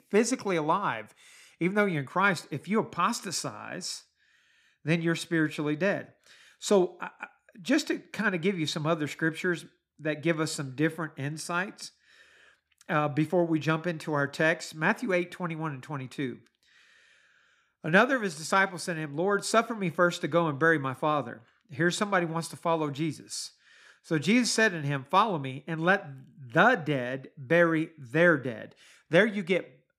physically alive even though you're in christ if you apostatize then you're spiritually dead so just to kind of give you some other scriptures that give us some different insights uh, before we jump into our text matthew 8 21 and 22 another of his disciples said to him lord suffer me first to go and bury my father here's somebody who wants to follow jesus so Jesus said to him, Follow me and let the dead bury their dead. There you get